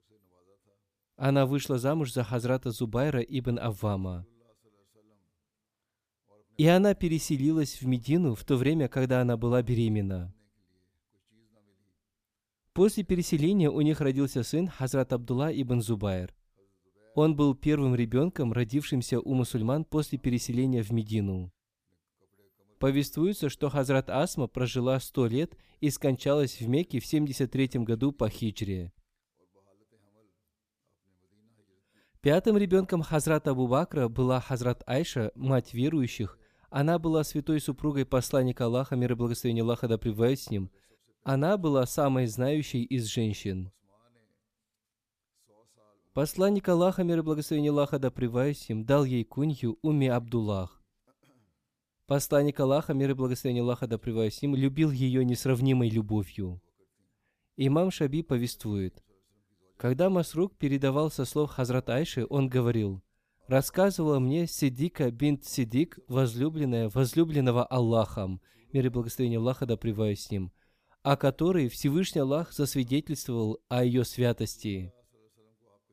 Она вышла замуж за Хазрата Зубайра ибн Аввама. И она переселилась в Медину в то время, когда она была беременна. После переселения у них родился сын Хазрат Абдулла ибн Зубайр. Он был первым ребенком, родившимся у мусульман после переселения в Медину. Повествуется, что Хазрат Асма прожила сто лет и скончалась в Мекке в 73 третьем году по хиджре. Пятым ребенком Хазрат Абу Бакра была Хазрат Айша, мать верующих. Она была святой супругой посланника Аллаха, мир и благословение Аллаха да с ним – она была самой знающей из женщин. Посланник Аллаха, мир и благословение Аллаха да с ним, дал ей кунью Уми Абдуллах. Посланник Аллаха, мир и благословение Аллаха да с ним, любил ее несравнимой любовью. Имам Шаби повествует, когда Масрук передавал со слов Хазрат Айши, он говорил, «Рассказывала мне Сидика бин Сидик, возлюбленная возлюбленного Аллахом, мир и благословение Аллаха да Привайсим» о которой Всевышний Аллах засвидетельствовал о ее святости.